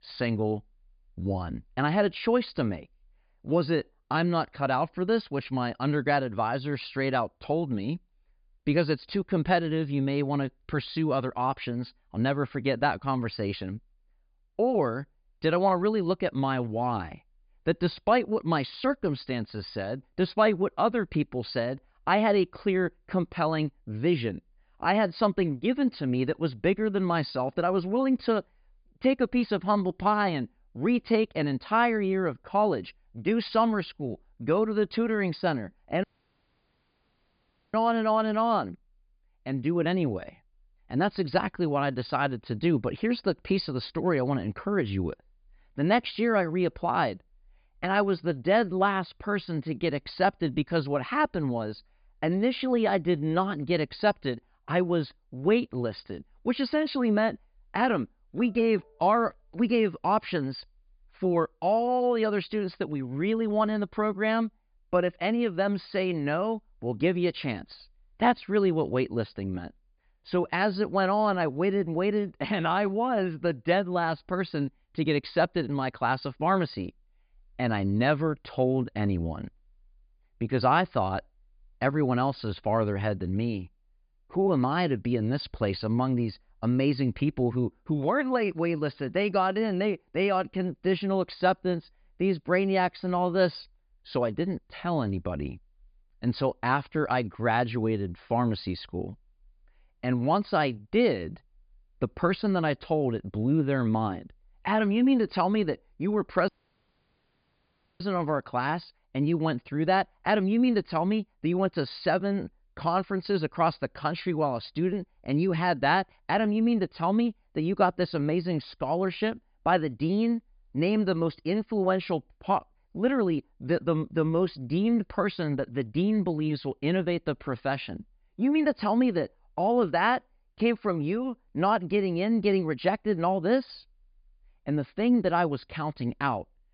single one. And I had a choice to make. Was it, I'm not cut out for this, which my undergrad advisor straight out told me, because it's too competitive, you may want to pursue other options? I'll never forget that conversation. Or did I want to really look at my why? That despite what my circumstances said, despite what other people said, I had a clear, compelling vision. I had something given to me that was bigger than myself, that I was willing to take a piece of humble pie and retake an entire year of college, do summer school, go to the tutoring center, and on and on and on, and do it anyway. And that's exactly what I decided to do. But here's the piece of the story I want to encourage you with. The next year I reapplied, and I was the dead last person to get accepted because what happened was, Initially, I did not get accepted. I was waitlisted, which essentially meant, Adam, we gave, our, we gave options for all the other students that we really want in the program, but if any of them say no, we'll give you a chance. That's really what waitlisting meant. So as it went on, I waited and waited, and I was the dead last person to get accepted in my class of pharmacy. And I never told anyone because I thought, Everyone else is farther ahead than me. Who am I to be in this place among these amazing people who who weren't waitlisted? They got in. They they had conditional acceptance. These brainiacs and all this. So I didn't tell anybody. And so after I graduated pharmacy school, and once I did, the person that I told it blew their mind. Adam, you mean to tell me that you were president of our class and you went through that? Adam, you mean to tell me that you went to seven? Conferences across the country while a student, and you had that. Adam, you mean to tell me that you got this amazing scholarship by the dean named the most influential, literally, the, the, the most deemed person that the dean believes will innovate the profession? You mean to tell me that all of that came from you not getting in, getting rejected, and all this? And the thing that I was counting out